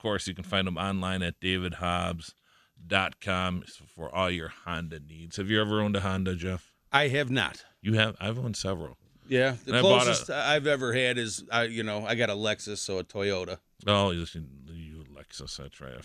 you can find them online at davidhobbs.com for all your Honda needs. Have you ever owned a Honda, Jeff? I have not. You have? I've owned several. Yeah. The and closest a- I've ever had is, uh, you know, I got a Lexus, so a Toyota. Oh, you're just I, try. I